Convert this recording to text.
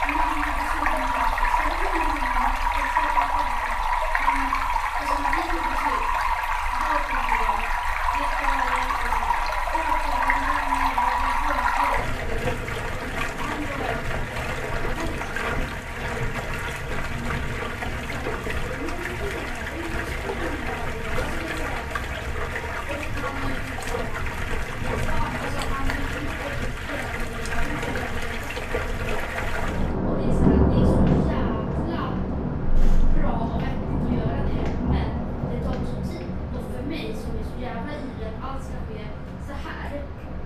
när vi gjorde slut, men gud så, säljer in honom att folk ska dejta honom. Typ. Nej men, alltså när vi gjorde slut, jag tog ju den Lätta vägen, och så här, kröka, vara med vänner, vara bland folk hela tiden. Medan han var verkligen tog tag i sig själv. Och typ... Så här, mediterar, är ute och springer varje dag. Alltså, du vet, så här, och han har ju typ... Så här, alltså Han vill utvecklas hela tiden. och bara Hur kan jag bli den bästa versionen av mig själv? och det är så här, Det är så jävla bra och vettigt att göra det men det tar också tid. Mm. Och för mig som är så jävla ivrig att allt ska ske så här,